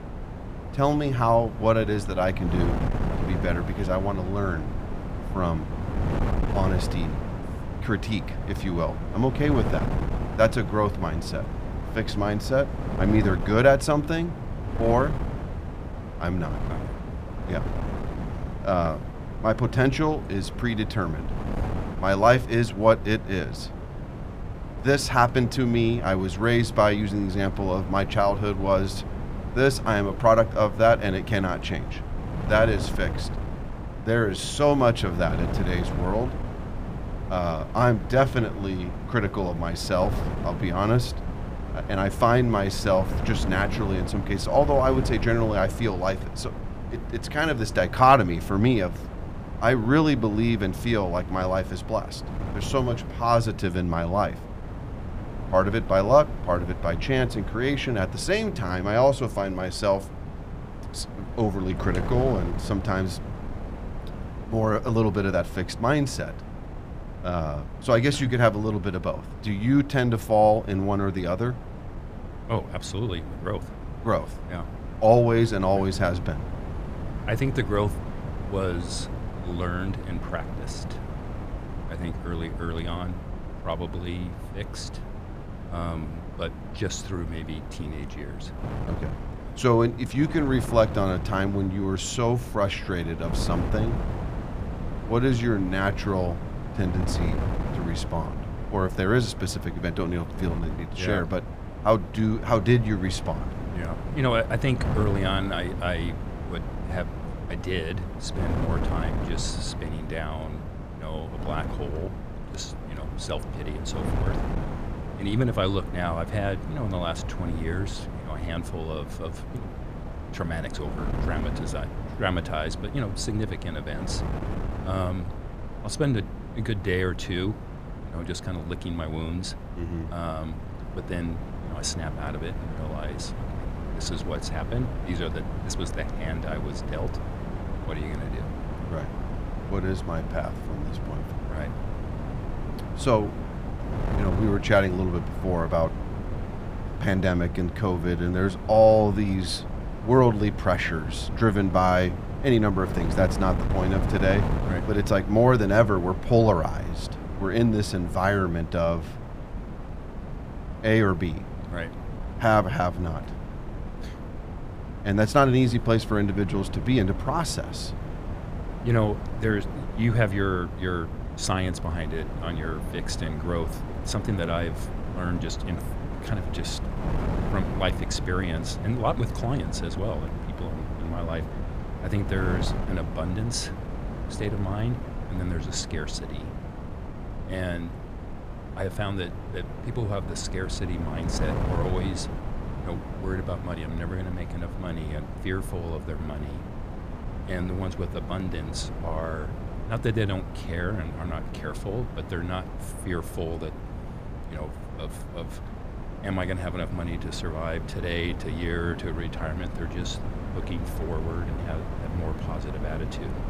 Tell me how, what it is that I can do to be better because I want to learn from honesty, critique, if you will. I'm okay with that. That's a growth mindset, a fixed mindset. I'm either good at something or I'm not. Not good. Yeah. Uh, my potential is predetermined, my life is what it is. This happened to me. I was raised by using the example of my childhood was this i am a product of that and it cannot change that is fixed mm-hmm. there is so much of that in today's world uh, i'm definitely critical of myself i'll be honest uh, and i find myself just naturally in some cases although i would say generally i feel life so it, it's kind of this dichotomy for me of i really believe and feel like my life is blessed there's so much positive in my life part of it by luck, part of it by chance and creation at the same time. I also find myself overly critical and sometimes more a little bit of that fixed mindset. Uh, so I guess you could have a little bit of both. Do you tend to fall in one or the other? Oh, absolutely in the growth. Growth. Yeah. Always and always has been. I think the growth was learned and practiced. I think early early on, probably fixed um, but just through maybe teenage years. Okay. Yeah. So, and if you can reflect on a time when you were so frustrated of something, what is your natural tendency to respond? Or if there is a specific event, don't feel the need to, any need to yeah. share. But how do? How did you respond? Yeah. You know, I think early on, I, I would have, I did spend more time just spinning down, you know, a black hole and just, you know, self pity and so forth. And even if I look now, I've had, you know, in the last 20 years, you know, a handful of, of you know, traumatics over dramatize, dramatized, but, you know, significant events. Um, I'll spend a, a good day or two, you know, just kind of licking my wounds. Mm-hmm. Um, but then, you know, I snap out of it and realize, okay, this is what's happened. These are the, this was the hand I was dealt. What are you going to do? Right. What is my path from this point forward? Right. So, you know, we were chatting a little bit before about the pandemic and COVID and there's all these worldly pressures driven by any number of things. That's not the point of today. Right. But it's like more than ever we're polarized. We're in this environment of A or B. Right. Have have not. And that's not an easy place for individuals to be and to process. You know, there's you have your your science behind it on your fixed and growth. It's something that I've learned just in kind of just from life experience and a lot with clients as well and people in, in my life. I think there's an abundance state of mind, and then there's a scarcity. And I have found that that people who have the scarcity mindset are always, you know, worried about money. I'm never going to make enough money. And fearful of their money and the ones with abundance are not that they don't care and are not careful but they're not fearful that you know of, of, of am i going to have enough money to survive today to year to retirement they're just looking forward and have have more positive attitude